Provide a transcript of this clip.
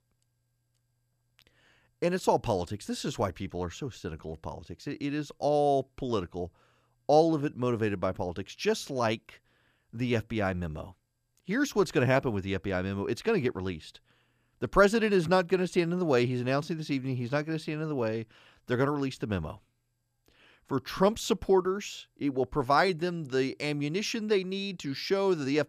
And it's all politics. This is why people are so cynical of politics. It is all political, all of it motivated by politics, just like the FBI memo. Here's what's going to happen with the FBI memo it's going to get released. The president is not going to stand in the way. He's announcing this evening he's not going to stand in the way. They're going to release the memo. For Trump supporters, it will provide them the ammunition they need to show that the